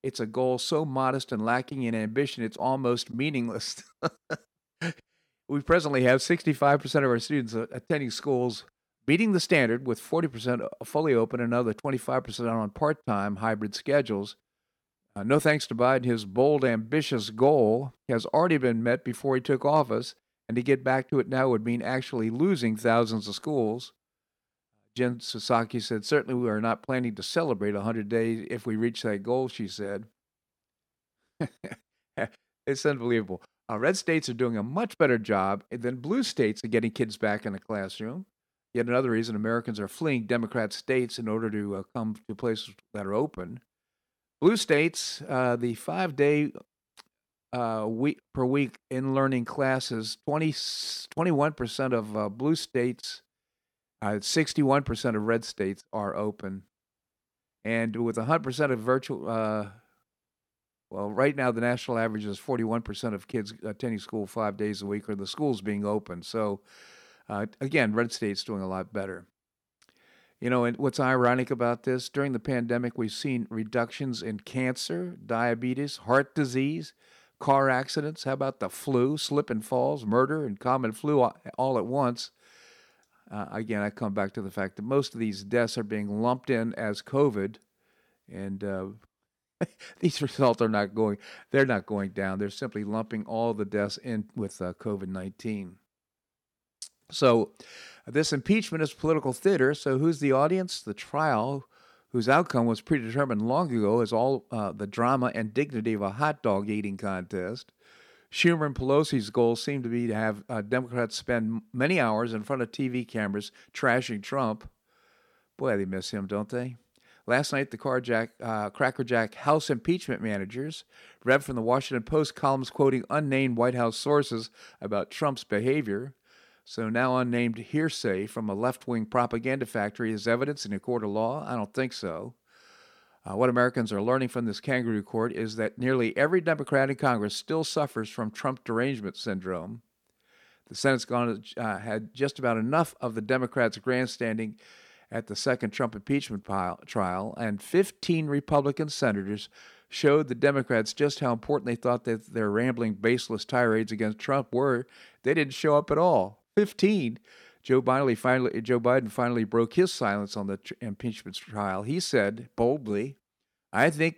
it's a goal so modest and lacking in ambition, it's almost meaningless. we presently have 65% of our students attending schools, beating the standard, with 40% fully open and another 25% on part time hybrid schedules. Uh, no thanks to Biden, his bold, ambitious goal has already been met before he took office, and to get back to it now would mean actually losing thousands of schools. Uh, Jen Sasaki said, certainly we are not planning to celebrate 100 days if we reach that goal, she said. it's unbelievable. Uh, red states are doing a much better job than blue states at getting kids back in the classroom. Yet another reason Americans are fleeing Democrat states in order to uh, come to places that are open blue states, uh, the five-day uh, week per week in learning classes, 20, 21% of uh, blue states, uh, 61% of red states are open and with 100% of virtual. Uh, well, right now the national average is 41% of kids attending school five days a week or the schools being open. so, uh, again, red states doing a lot better. You know, and what's ironic about this? During the pandemic, we've seen reductions in cancer, diabetes, heart disease, car accidents, how about the flu, slip and falls, murder, and common flu all at once. Uh, again, I come back to the fact that most of these deaths are being lumped in as COVID, and uh, these results are not going—they're not going down. They're simply lumping all the deaths in with uh, COVID-19. So. This impeachment is political theater, so who's the audience? The trial, whose outcome was predetermined long ago, is all uh, the drama and dignity of a hot dog eating contest. Schumer and Pelosi's goal seemed to be to have uh, Democrats spend many hours in front of TV cameras trashing Trump. Boy, they miss him, don't they? Last night, the uh, Cracker Jack House impeachment managers read from the Washington Post columns quoting unnamed White House sources about Trump's behavior. So now, unnamed hearsay from a left-wing propaganda factory is evidence in a court of law. I don't think so. Uh, what Americans are learning from this kangaroo court is that nearly every Democrat in Congress still suffers from Trump derangement syndrome. The Senate's gone uh, had just about enough of the Democrats' grandstanding at the second Trump impeachment pile, trial, and fifteen Republican senators showed the Democrats just how important they thought that their rambling, baseless tirades against Trump were. They didn't show up at all. Fifteen, Joe Biden finally Joe Biden finally broke his silence on the tr- impeachment trial. He said boldly, "I think